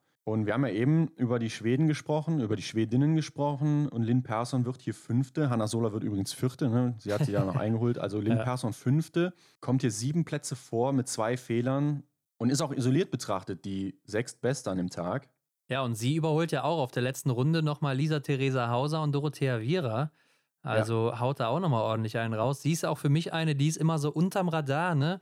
Und wir haben ja eben über die Schweden gesprochen, über die Schwedinnen gesprochen und Lynn Persson wird hier fünfte. Hanna Sola wird übrigens vierte, ne? sie hat sie ja noch eingeholt. Also Lynn ja. Persson fünfte, kommt hier sieben Plätze vor mit zwei Fehlern und ist auch isoliert betrachtet die sechstbeste an dem Tag. Ja und sie überholt ja auch auf der letzten Runde nochmal Lisa-Theresa Hauser und Dorothea Viera. Also ja. haut da auch nochmal ordentlich einen raus. Sie ist auch für mich eine, die ist immer so unterm Radar, ne?